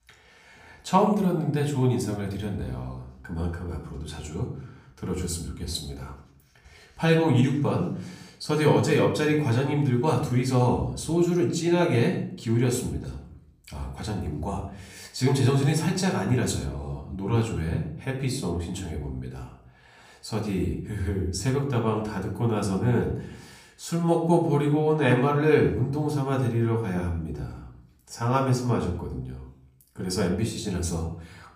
처음 들었는데 좋은 인상을 드렸네요 그만큼 앞으로도 자주 들어주셨으면 좋겠습니다 8026번 서디 어제 옆자리 과장님들과 둘이서 소주를 진하게 기울였습니다 아, 과장님과, 지금 제 정신이 살짝 아니라서요. 노라조의 해피송 신청해봅니다. 서디, 흐흐, 새벽 다방 다 듣고 나서는 술 먹고 버리고 온 m 마를 운동 삼아 데리러 가야 합니다. 상암에서 마셨거든요. 그래서 MBC 지나서